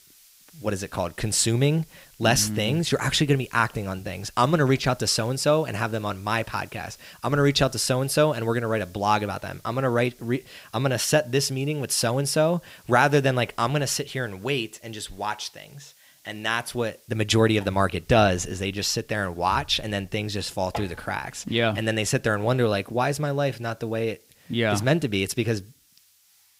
what is it called? Consuming less mm-hmm. things. You're actually gonna be acting on things. I'm gonna reach out to so and so and have them on my podcast. I'm gonna reach out to so and so and we're gonna write a blog about them. I'm gonna write. Re- I'm gonna set this meeting with so and so rather than like I'm gonna sit here and wait and just watch things. And that's what the majority of the market does: is they just sit there and watch, and then things just fall through the cracks. Yeah. And then they sit there and wonder, like, why is my life not the way it yeah. is meant to be? It's because,